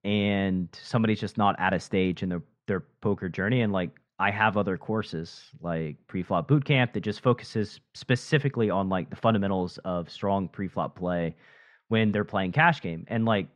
and somebody's just not at a stage in their, their poker journey. And like, I have other courses, like Preflop Bootcamp, that just focuses specifically on like the fundamentals of strong preflop play when they're playing cash game. And like,